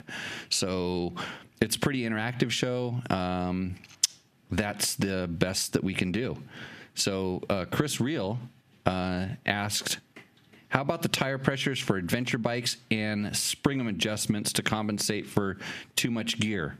So it's a pretty interactive show. Um, that's the best that we can do. So uh, Chris Reel uh, asked, "How about the tire pressures for adventure bikes and spring them adjustments to compensate for too much gear?"